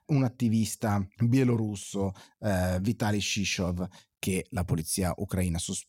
un attivista bielorusso. Eh, Vitali Shishov, che la polizia ucraina